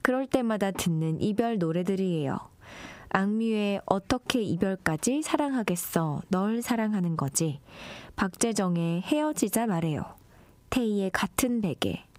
그럴 때마다 듣는 이별 노래들이에요. 악뮤의 어떻게 이별까지 사랑하겠어 널 사랑하는 거지 박재정의 헤어지자 말해요. 테이의 같은 베개